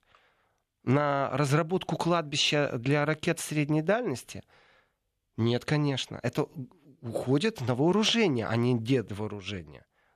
на разработку кладбища для ракет средней дальности? Нет, конечно. Это уходит на вооружение, а не дед вооружения.